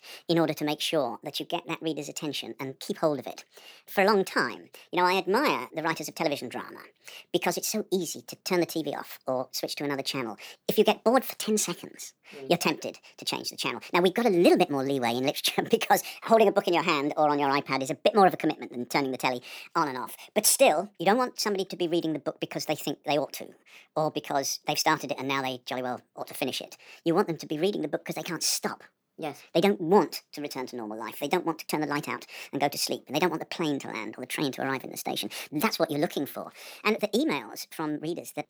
in order to make sure that you get that reader's attention and keep hold of it. For a long time, you know, I admire the writers of television drama because it's so easy to turn the TV off or switch to another channel. If you get bored for 10 seconds, mm. you're tempted to change the channel. Now, we've got a little bit more leeway in literature because holding a book in your hand or on your iPad is a bit more of a commitment than turning the telly on and off. But still, you don't want somebody to be reading the book because they think they ought to. Or because they've started it and now they jolly well ought to finish it. You want them to be reading the book because they can't stop. Yes. They don't want to return to normal life. They don't want to turn the light out and go to sleep. And they don't want the plane to land or the train to arrive in the station. That's what you're looking for. And the emails from readers that